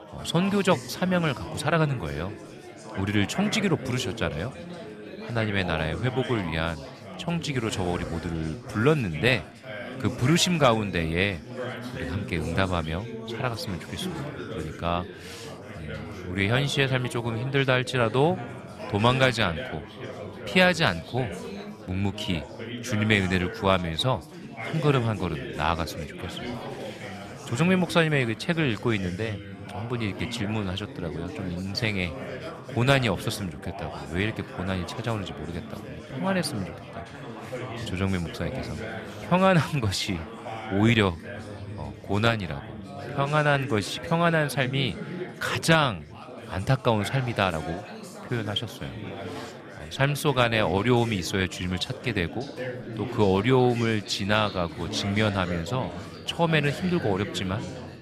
선교적 사명을 갖고 살아가는 거예요. 우리를 청지기로 부르셨잖아요. 하나님의 나라의 회복을 위한 청지기로 저와 우리 모두를 불렀는데 그 부르심 가운데에 우리가 함께 응답하며 살아갔으면 좋겠습니다. 그러니까 우리의 현실의 삶이 조금 힘들다 할지라도 도망가지 않고 피하지 않고 묵묵히 주님의 은혜를 구하면서 한 걸음 한 걸음 나아갔으면 좋겠어요. 조정민 목사님의 책을 읽고 있는데 한 분이 이렇게 질문하셨더라고요. 좀 인생에 고난이 없었으면 좋겠다고. 왜 이렇게 고난이 찾아오는지 모르겠다고. 그냥 평안했으면 좋겠다고. 조정민 목사님께서 평안한 것이 오히려 고난이라고. 평안한 것이, 평안한 삶이 가장 안타까운 삶이다라고 표현하셨어요. 어, 삶속 안에 어려움이 있어야 주님을 찾게 되고 또그 어려움을 지나가고 직면하면서 처음에는 힘들고 어렵지만